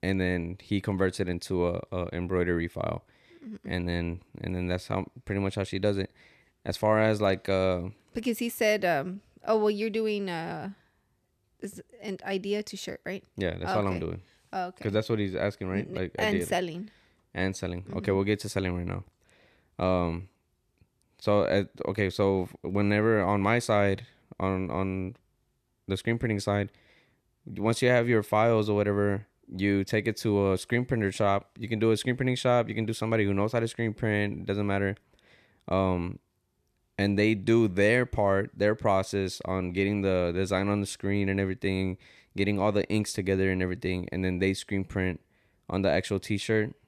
And then he converts it into a, a embroidery file. Mm-hmm. And then, and then that's how pretty much how she does it. As far as like, uh, because he said, um, Oh, well you're doing, uh, an idea to shirt, right? Yeah. That's okay. all I'm doing. Okay, Cause that's what he's asking. Right. Like And idea. selling and selling. Mm-hmm. Okay. We'll get to selling right now. Um, so, okay. So, whenever on my side, on on the screen printing side, once you have your files or whatever, you take it to a screen printer shop. You can do a screen printing shop. You can do somebody who knows how to screen print. Doesn't matter. Um, and they do their part, their process on getting the design on the screen and everything, getting all the inks together and everything, and then they screen print on the actual T shirt,